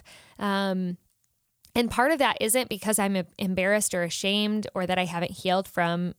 um, and part of that isn't because i'm embarrassed or ashamed or that i haven't healed from